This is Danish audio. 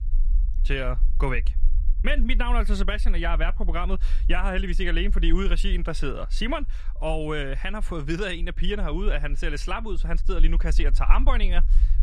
til at gå væk. Men mit navn er altså Sebastian, og jeg er vært på programmet. Jeg har heldigvis ikke alene, fordi ude i regien, der sidder Simon. Og øh, han har fået videre, en af pigerne herude, at han ser lidt slap ud, så han steder lige nu, kan jeg se, at tage armbøjninger.